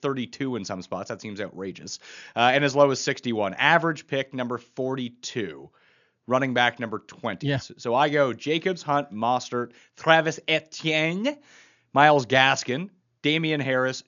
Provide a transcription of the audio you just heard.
in some spots. That seems outrageous. Uh, and as low as 61. Average pick number 42. Running back number 20. Yeah. So, so I go Jacobs Hunt, Mostert, Travis Etienne, Miles Gaskin, Damian Harris,